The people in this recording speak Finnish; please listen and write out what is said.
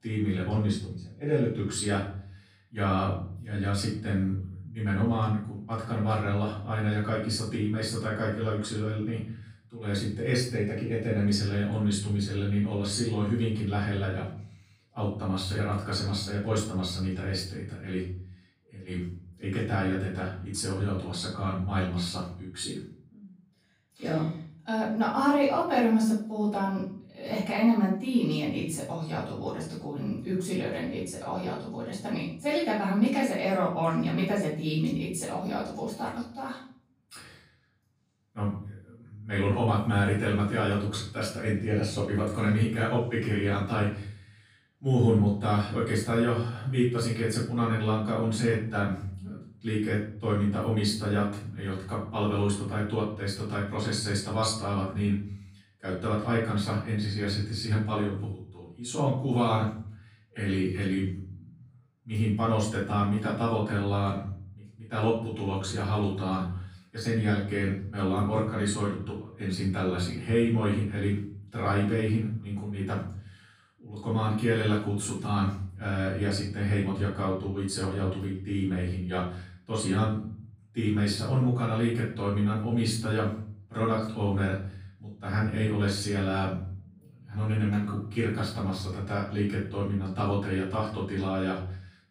tiimille onnistumisen edellytyksiä ja, ja ja sitten nimenomaan kun matkan varrella aina ja kaikissa tiimeissä tai kaikilla yksilöillä niin tulee sitten esteitäkin etenemiselle ja onnistumiselle niin olla silloin hyvinkin lähellä ja auttamassa ja ratkaisemassa ja poistamassa niitä esteitä eli eli ei ketään jätetä itseohjautuvassakaan maailmassa yksin. Mm. Joo. Ö, no Ari puhutaan ehkä enemmän tiimien itseohjautuvuudesta kuin yksilöiden itseohjautuvuudesta. Niin selitä vähän, mikä se ero on ja mitä se tiimin itseohjautuvuus tarkoittaa. No, meillä on omat määritelmät ja ajatukset tästä. En tiedä, sopivatko ne mihinkään oppikirjaan tai muuhun, mutta oikeastaan jo viittasinkin, että se punainen lanka on se, että liiketoimintaomistajat, jotka palveluista tai tuotteista tai prosesseista vastaavat, niin – käyttävät aikansa ensisijaisesti siihen paljon puhuttuun isoon kuvaan, eli, eli, mihin panostetaan, mitä tavoitellaan, mitä lopputuloksia halutaan. Ja sen jälkeen me ollaan organisoiduttu ensin tällaisiin heimoihin, eli tribeihin, niin kuin niitä ulkomaan kielellä kutsutaan, ja sitten heimot jakautuu itseohjautuviin tiimeihin. Ja tosiaan tiimeissä on mukana liiketoiminnan omistaja, product owner, mutta hän ei ole siellä, hän on enemmän niin kuin kirkastamassa tätä liiketoiminnan tavoite- ja tahtotilaa ja